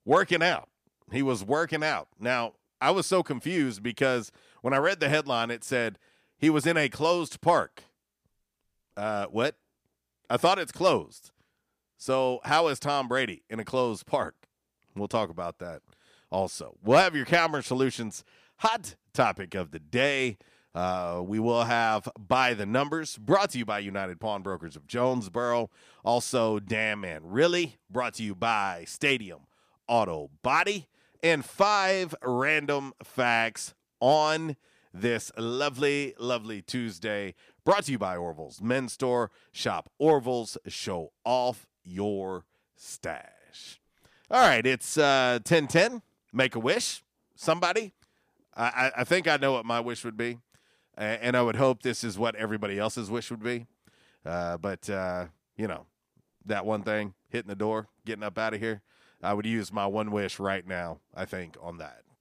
working out. He was working out. Now I was so confused because when I read the headline, it said. He was in a closed park. Uh, what? I thought it's closed. So, how is Tom Brady in a closed park? We'll talk about that also. We'll have your camera solutions hot topic of the day. Uh, we will have By the Numbers brought to you by United Pawnbrokers of Jonesboro. Also, Damn Man Really brought to you by Stadium Auto Body and five random facts on. This lovely, lovely Tuesday brought to you by Orville's men's store. Shop Orville's, show off your stash. All right, it's uh 10, 10. Make a wish, somebody. I, I think I know what my wish would be, and I would hope this is what everybody else's wish would be. Uh, but uh, you know, that one thing hitting the door, getting up out of here, I would use my one wish right now, I think, on that